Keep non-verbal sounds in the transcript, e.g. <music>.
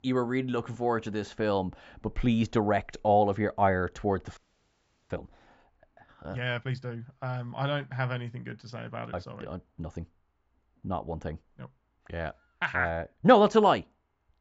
you were really looking forward to this film, but please direct all of your ire toward the film. Uh, yeah, please do. Um, I don't have anything good to say about it. I, sorry, I, nothing, not one thing. Nope. Yeah. <laughs> uh, no, that's a lie.